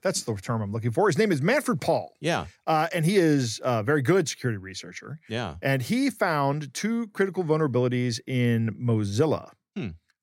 That's the term I'm looking for. His name is Manfred Paul. Yeah. Uh, and he is a very good security researcher. Yeah. And he found two critical vulnerabilities in Mozilla. Hmm. Uh,